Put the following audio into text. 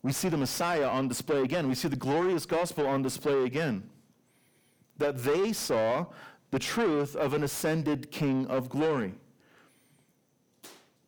we see the Messiah on display again. We see the glorious gospel on display again that they saw. The truth of an ascended King of Glory,